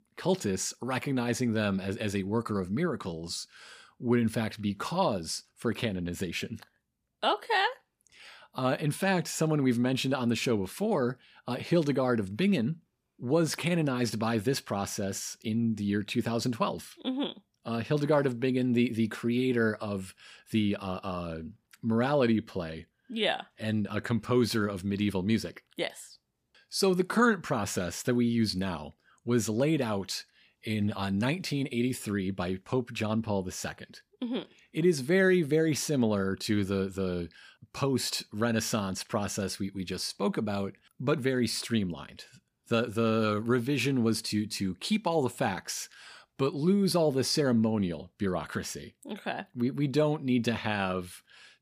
cultist recognizing them as, as a worker of miracles. Would in fact be cause for canonization. Okay. Uh, in fact, someone we've mentioned on the show before, uh, Hildegard of Bingen, was canonized by this process in the year 2012. Mm-hmm. Uh, Hildegard of Bingen, the the creator of the uh, uh, morality play, yeah, and a composer of medieval music. Yes. So the current process that we use now was laid out. In uh, 1983, by Pope John Paul II, mm-hmm. it is very, very similar to the the post Renaissance process we, we just spoke about, but very streamlined. the The revision was to to keep all the facts, but lose all the ceremonial bureaucracy. Okay, we, we don't need to have